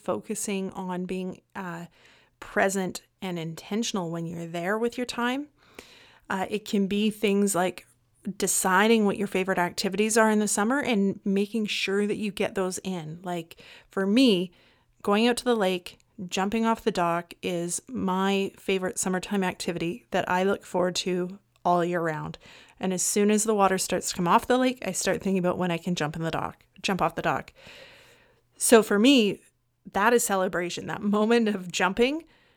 focusing on being uh, present and intentional when you're there with your time. Uh, it can be things like deciding what your favorite activities are in the summer and making sure that you get those in. Like for me, going out to the lake, jumping off the dock is my favorite summertime activity that I look forward to all year round. And as soon as the water starts to come off the lake, I start thinking about when I can jump in the dock, jump off the dock. So for me, that is celebration, that moment of jumping